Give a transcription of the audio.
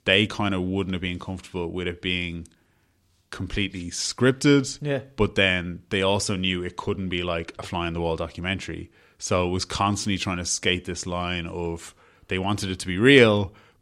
they kind of wouldn't have been comfortable with it being completely scripted yeah. but then they also knew it couldn't be like a fly in the wall documentary so it was constantly trying to skate this line of they wanted it to be real